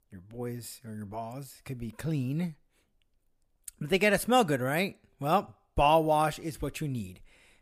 your boys or your balls could be clean, but they gotta smell good, right? Well, ball wash is what you need.